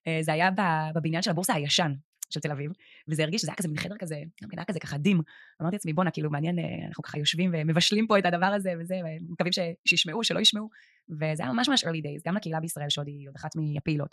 זה היה בבניין של הבורסה הישן של תל אביב, וזה הרגיש, שזה היה כזה מין חדר כזה, גם כן, היה כזה ככה דים. אמרתי לעצמי, בואנה, כאילו, מעניין, אנחנו ככה יושבים ומבשלים פה את הדבר הזה, וזה, מקווים שישמעו, שלא ישמעו, וזה היה ממש ממש early days, גם לקהילה בישראל, שעוד היא עוד אחת